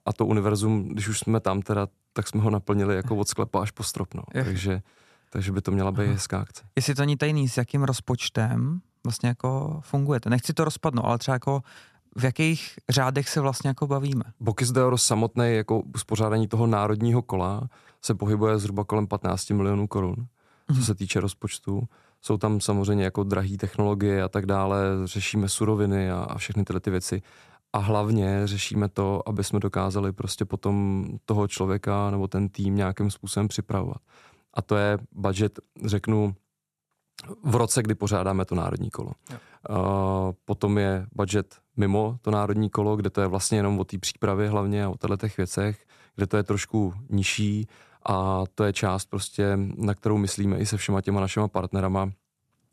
a to univerzum, když už jsme tam teda, tak jsme ho naplnili jako od sklepa až po strop, takže, takže by to měla být hezká akce. Jestli to není tajný, s jakým rozpočtem vlastně jako fungujete, nechci to rozpadnout, ale třeba jako v jakých řádech se vlastně jako bavíme? Bokizdeo, samotné uspořádání jako toho národního kola, se pohybuje zhruba kolem 15 milionů korun, co se týče rozpočtu. Jsou tam samozřejmě jako drahé technologie a tak dále, řešíme suroviny a, a všechny tyhle ty věci. A hlavně řešíme to, aby jsme dokázali prostě potom toho člověka nebo ten tým nějakým způsobem připravovat. A to je budget, řeknu, v roce, kdy pořádáme to národní kolo. Jo. Uh, potom je budget, mimo to národní kolo, kde to je vlastně jenom o té přípravě hlavně a o těch věcech, kde to je trošku nižší a to je část prostě, na kterou myslíme i se všema těma našima partnerama